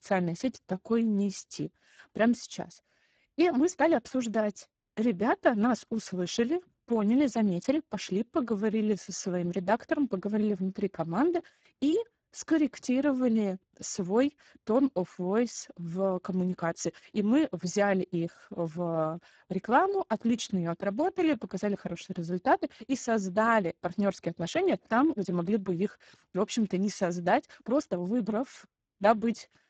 сети такое нести прямо сейчас. И мы стали обсуждать ребята нас услышали, поняли, заметили, пошли, поговорили со своим редактором, поговорили внутри команды и скорректировали свой тон of voice в коммуникации. И мы взяли их в рекламу, отлично ее отработали, показали хорошие результаты и создали партнерские отношения там, где могли бы их, в общем-то, не создать, просто выбрав, да, быть